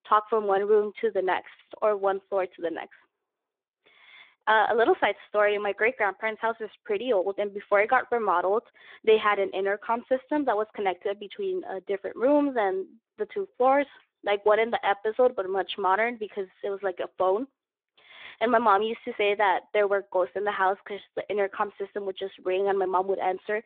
talk from one room to the next or one floor to the next. Uh, a little side story, my great-grandparents' house is pretty old. And before it got remodeled, they had an intercom system that was connected between uh, different rooms and the two floors. Like one in the episode, but much modern because it was like a phone. And my mom used to say that there were ghosts in the house because the intercom system would just ring and my mom would answer.